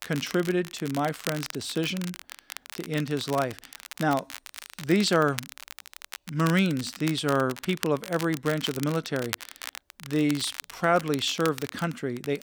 contributed to my friend's decision to end his life now these are marines these are people of every branch of the military these proudly serve the country they